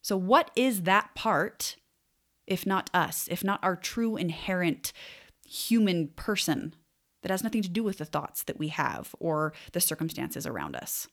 So, what is that part, if not us, if not our true inherent human person that has nothing to do with the thoughts that we have or the circumstances around us?